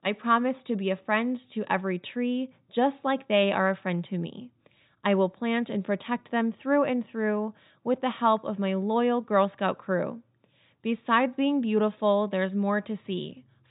I promise to be a friend to every tree, just like they are a friend to me. I will plant and protect them through and through with the help of my loyal Girl Scout crew. Besides being beautiful, there's more to see.